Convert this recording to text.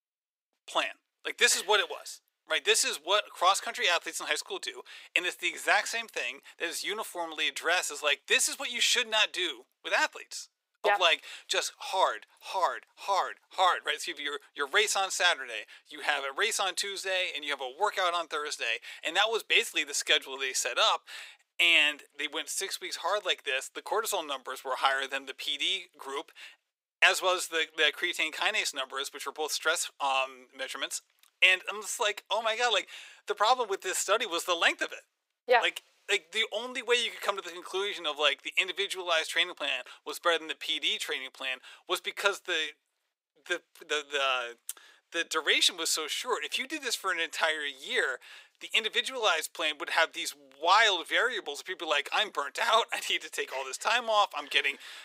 plan. Like this is what it was. Right. This is what cross-country athletes in high school do. And it's the exact same thing that is uniformly addressed as like, this is what you should not do with athletes. Yeah. Of like just hard, hard, hard, hard. Right. So you have your race on Saturday, you have a race on Tuesday and you have a workout on Thursday. And that was basically the schedule they set up. And they went six weeks hard like this. The cortisol numbers were higher than the PD group, as well as the, the creatine kinase numbers, which were both stress um, measurements and i'm just like oh my god like the problem with this study was the length of it yeah like like the only way you could come to the conclusion of like the individualized training plan was better than the pd training plan was because the the the the, the duration was so short if you did this for an entire year the individualized plan would have these wild variables of people like i'm burnt out i need to take all this time off i'm getting